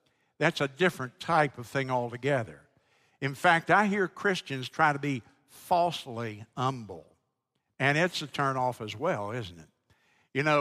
that's a different type of thing altogether. In fact, I hear Christians try to be falsely humble. And it's a turnoff as well, isn't it? You